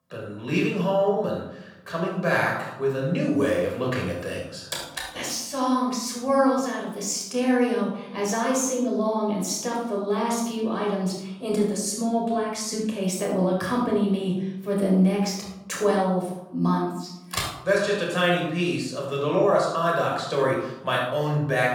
and leaving home and coming back with a new way of looking at things. The song swirls out of the stereo as I sing along and stuff the last few items into the small black suitcase that will accompany me for the next 12 months. That's just a tiny piece of the Dolores Hydock story, My Own